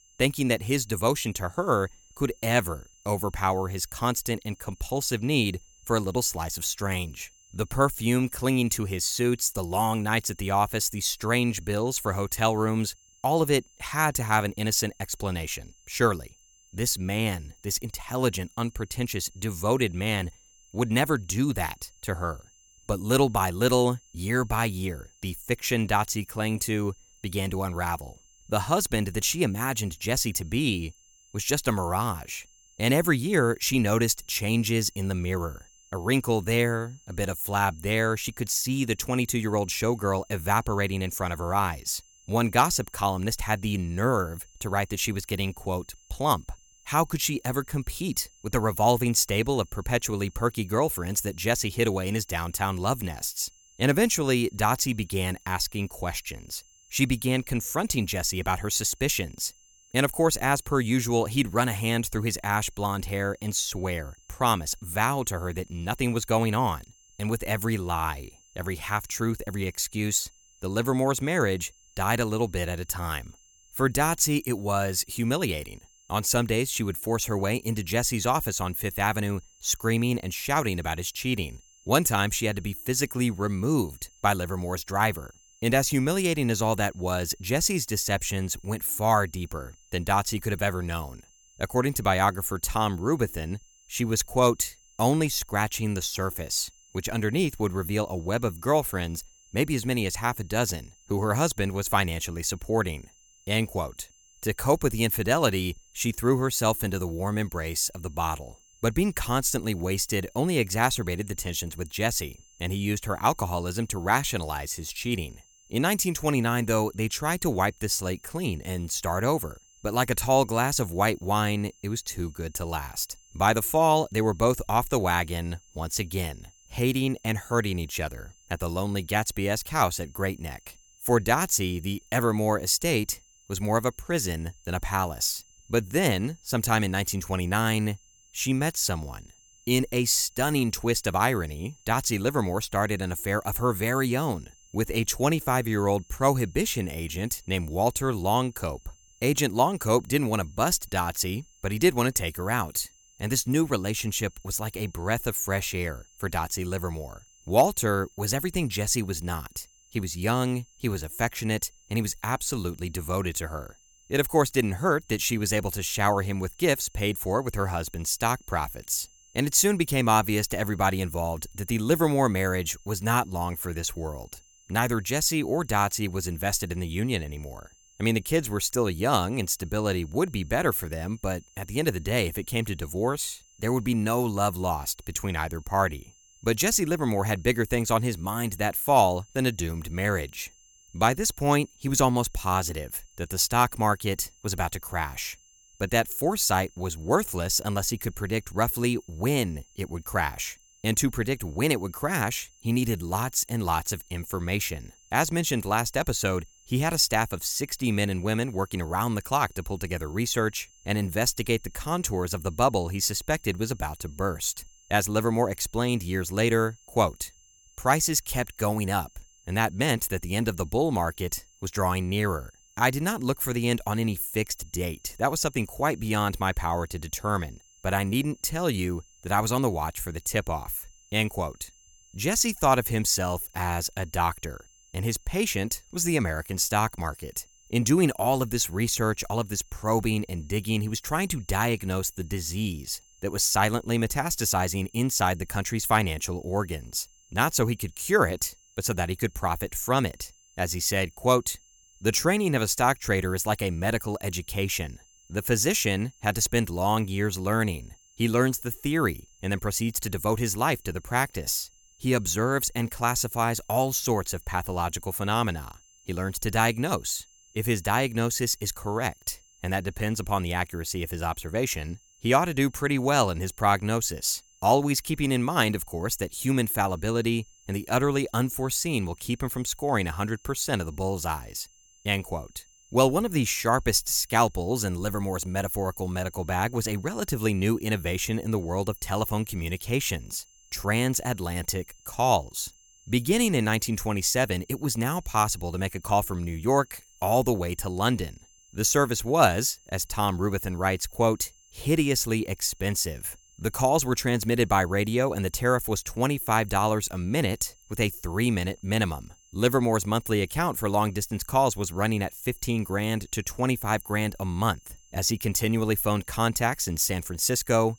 thinking that his devotion to her could ever overpower his constant and compulsive need for a little slice of strange. The perfume clinging to his suits, the long nights at the office, the strange bills for hotel rooms—all of it had to have an innocent explanation, surely. This man, this intelligent, unpretentious, devoted man, would never do that to her. But little by little, year by year, the fiction Dotsey clung to began to unravel. The husband that she imagined Jessie to be was just a mirage. And every year she noticed changes in the mirror—a wrinkle there, a bit of flab there. She could see the 22-year-old showgirl evaporating in front of her eyes. One gossip columnist had the nerve to write that she was getting quote plump. How could she ever compete with the revolving stable of perpetually perky girlfriends that Jesse hid away in his downtown love nests? And eventually, Dotsie began asking questions. She began confronting Jesse about her suspicions. And of course, as per usual, he'd run a hand through his ash blonde hair and swear, promise, vow to her that nothing was going on. And with every lie, every half truth, every excuse, the Livermores' marriage died a little bit at a time. For Dotsie, it was humiliating. On some days she would force her way into Jesse's office on Fifth Avenue, screaming and shouting about his cheating. One time she had to be physically removed by Livermore's driver. And as humiliating as all that was, Jesse's deceptions went far deeper than Dotsy could have ever known. According to biographer Tom Rubithin, she was, quote, only scratching the surface, which underneath would reveal a web of girlfriends, maybe as many as half a dozen, who her husband was financially supporting. End quote. To cope with the infidelity, she threw herself into the warm embrace of the bottle. But being constantly wasted only exacerbated the tensions with Jesse, and he used her alcoholism to rationalize his cheating. In 1929, though, they tried to wipe the slate clean and start over. But like a tall glass of white wine, it was too good to last. By the fall, they were both off the wagon once again, hating and hurting each other at the lonely gatsby house at Great Neck. For Dotsey, the Evermore Estate. Was more of a prison than a palace. But then, sometime in 1929, she met someone. In a stunning twist of irony, Dotsie Livermore started an affair of her very own with a 25-year-old prohibition agent named Walter Longcope. Agent Longcope didn't want to bust Dotsy, but he did want to take her out. And this new relationship was like a breath of fresh air for Dotsie Livermore. Walter was everything Jesse was not he was young he was affectionate and he was absolutely devoted to her it of course didn't hurt that she was able to shower him with gifts paid for with her husband's stock profits and it soon became obvious to everybody involved that the livermore marriage was not long for this world neither jesse or dotsey was invested in the union anymore i mean the kids were still young and stability would be better for them but at the end of the day if it came to divorce there would be no love lost between either party but Jesse Livermore had bigger things on his mind that fall than a doomed marriage. By this point, he was almost positive that the stock market was about to crash. But that foresight was worthless unless he could predict roughly when it would crash. And to predict when it would crash, he needed lots and lots of information. As mentioned last episode, he had a staff of 60 men and women working around the clock to pull together research and investigate the contours of the bubble he suspected was about to burst as livermore explained years later quote prices kept going up and that meant that the end of the bull market was drawing nearer i did not look for the end on any fixed date that was something quite beyond my power to determine but i needn't tell you that i was on the watch for the tip-off end quote jesse thought of himself as a doctor and his patient was the american stock market in doing all of this research all of this probing and digging he was trying to diagnose the disease that was silently metastasizing inside the country's financial organs not so he could cure it but so that he could profit from it as he said quote the training of a stock trader is like a medical education the physician had to spend long years learning he learns the theory and then proceeds to devote his life to the practice he observes and classifies all sorts of pathological phenomena he learns to diagnose if his diagnosis is correct and that depends upon the accuracy of his observation he ought to do pretty well in his prognosis, always keeping in mind, of course, that human fallibility and the utterly unforeseen will keep him from scoring a hundred percent of the bull's eyes. Well, one of the sharpest scalpels in Livermore's metaphorical medical bag was a relatively new innovation in the world of telephone communications: transatlantic calls. Beginning in 1927, it was now possible to make a call from New York all the way to London. The service was, as Tom Rubethan writes. Quote, hideously expensive. The calls were transmitted by radio and the tariff was $25 a minute with a 3-minute minimum. Livermore's monthly account for long-distance calls was running at 15 grand to 25 grand a month as he continually phoned contacts in San Francisco,